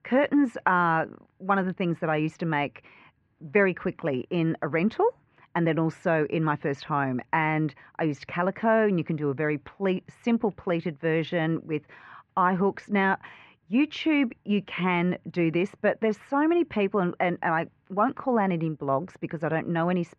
curtains are one of the things that I used to make very quickly in a rental, and then also in my first home. And I used calico, and you can do a very pleat, simple pleated version with eye hooks. Now youtube you can do this but there's so many people and, and, and i won't call out any blogs because i don't know any